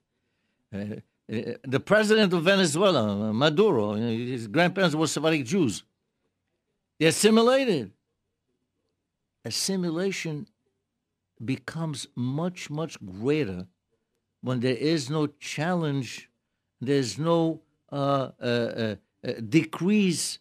uh, the president of Venezuela, uh, Maduro, you know, his grandparents were Sephardic Jews. They assimilated. Assimilation becomes much, much greater when there is no challenge. There's no. Uh, uh, uh, uh, decrease